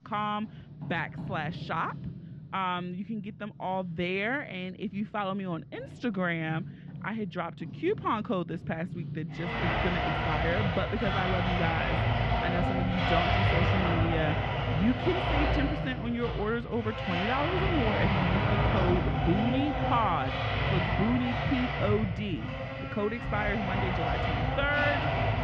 backslash shop. Um, you can get them all there. And if you follow me on Instagram... I had dropped a coupon code this past week that just is going to expire. But because I love you guys, I know some of you don't do social media. You can save ten percent on your orders over twenty dollars or more if you use the code Boonie Pod. So it's Boonie P O D. The code expires Monday, July twenty